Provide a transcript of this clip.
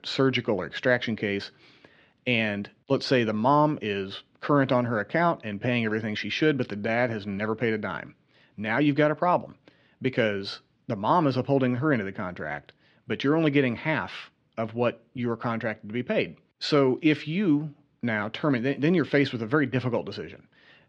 surgical or extraction case and let's say the mom is current on her account and paying everything she should but the dad has never paid a dime now you've got a problem because the mom is upholding her end of the contract but you're only getting half of what you were contracted to be paid so if you now terminate then, then you're faced with a very difficult decision